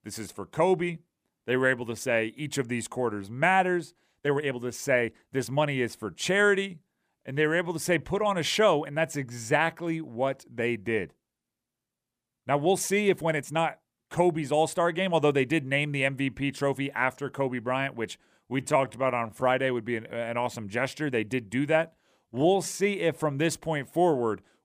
This is for Kobe. They were able to say, Each of these quarters matters. They were able to say, This money is for charity. And they were able to say, Put on a show. And that's exactly what they did. Now, we'll see if when it's not Kobe's All Star game, although they did name the MVP trophy after Kobe Bryant, which we talked about on Friday would be an, an awesome gesture. They did do that. We'll see if from this point forward,